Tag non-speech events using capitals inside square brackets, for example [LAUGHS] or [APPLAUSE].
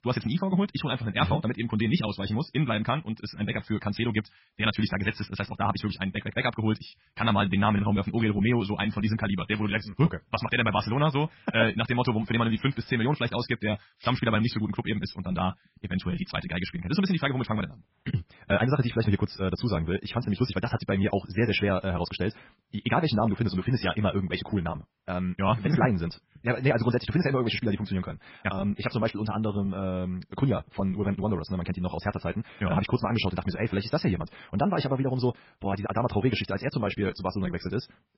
du hast jetzt einen Iv geholt, ich hole einfach einen Rv, mhm. damit eben konde nicht ausweichen muss, innen bleiben kann und es ein Backup für Cancelo gibt, der natürlich da gesetzt ist. Das heißt, auch da habe ich wirklich einen backback Backup geholt. Ich kann da mal den Namen in den Raum werfen, Oriel Romeo, so einen von diesem Kaliber, der, wo du dir denkst, okay. was macht der denn bei Barcelona? So [LAUGHS] äh, nach dem Motto, wo, für den man irgendwie fünf bis zehn Millionen vielleicht ausgibt, der Stammspieler bei einem nicht so guten Club eben ist und dann da eventuell die zweite Geige spielen kann. Das ist so ein bisschen die Frage, womit fangen wir denn an? [LAUGHS] Eine Sache, die ich vielleicht noch hier kurz äh, dazu sagen will. Ich fand es nämlich lustig, weil das hat sich bei mir auch sehr, sehr schwer äh, herausgestellt. E- egal welchen Namen du findest, und du findest ja immer irgendwelche coolen Namen, ähm, ja. [LAUGHS] wenn es Laien sind ja Nee, also grundsätzlich, du findest ja immer irgendwelche Spieler, die funktionieren können. Ja. Ähm, ich habe zum Beispiel unter anderem ähm, Kunja von Wolverhampton Wanderers, ne, man kennt ihn noch aus härter Zeiten, ja. äh, habe ich kurz mal angeschaut und dachte mir so, ey, vielleicht ist das ja jemand. Und dann war ich aber wiederum so, boah, diese Adama Traoré Geschichte, als er zum Beispiel zu Barcelona gewechselt ist.